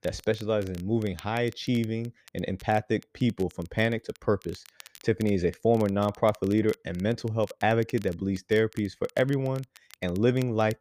that specializes in moving high-achieving and empathic people from panic to purpose. Tiffany is a former nonprofit leader and mental health advocate that believes therapy is for everyone, and living